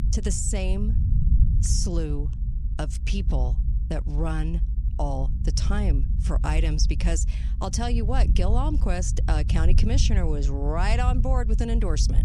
to the same slew of people that run all the time for items because I'll tell you what Gil Almquist a county commissioner was right on board with an